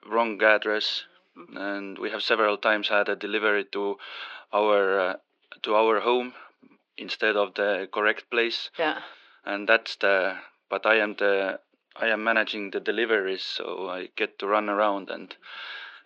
wrong address and we have several times had a delivery to our uh, to our home instead of the correct place yeah and that's the but i am the I am managing the deliveries, so I get to run around and